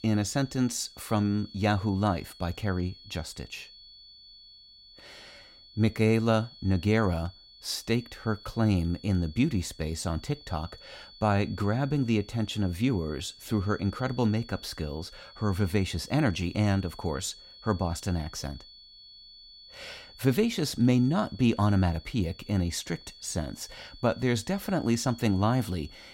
in a sentence from Yahoo Life by Kerry Justich, Michaela Negara staked her claim in the beauty space on TikTok by grabbing the attention of viewers through her incredible makeup skills, her vivacious energy, and of course, her Boston accent. Vivacious may not be onomatopoeic in a strict sense, but there's definitely something lively,